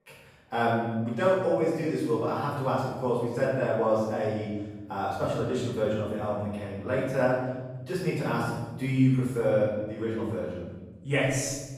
Um, we don't always do this, Will, but I have to ask, of course, we said there was a uh, special edition version of the album that came later. Just need to ask, do you prefer the original version? Yes.